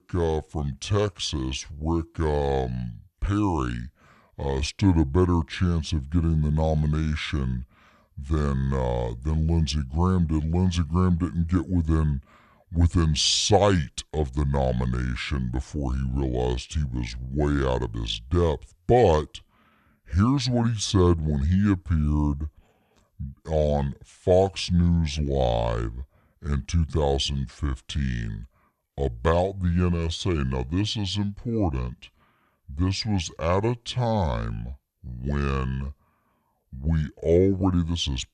uh, from Texas, Rick um, Perry, uh, stood a better chance of getting the nomination than uh, than Lindsey Graham did. Lindsey Graham didn't get within within sight of the nomination before he realized he was way out of his depth. But here's what he said when he appeared on Fox News Live in 2015 about the NSA. Now this is important. This was at a time when. We already, this is